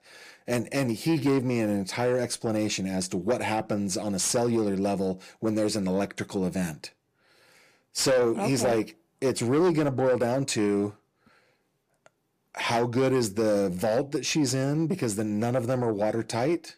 And and he gave me an entire explanation as to what happens on a cellular level when there's an electrical event. So, okay. he's like, "It's really going to boil down to how good is the vault that she's in? Because then none of them are watertight.